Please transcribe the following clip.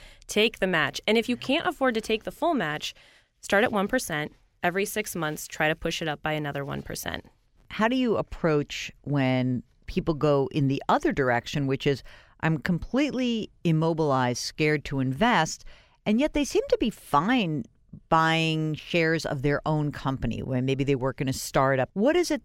take the match. And if you can't afford to take the full match, start at 1%. Every six months, try to push it up by another 1%. How do you approach when people go in the other direction, which is I'm completely immobilized, scared to invest, and yet they seem to be fine? buying shares of their own company when maybe they work in a startup. What is it